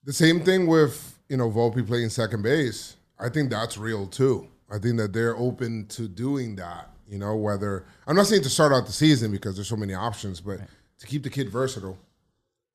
the same thing with you know, Volpe playing second base. I think that's real too. I think that they're open to doing that. You know, whether I'm not saying to start out the season because there's so many options, but right. to keep the kid versatile.